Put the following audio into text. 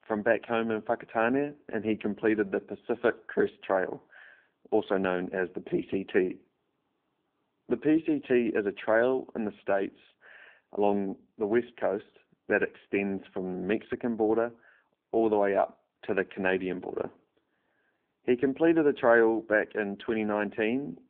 from back home in Fakatania, and he completed the Pacific Crest Trail, also known as the PCT. The PCT is a trail in the States along the West Coast that extends from the Mexican border all the way up to the Canadian border. He completed the trail back in 2019,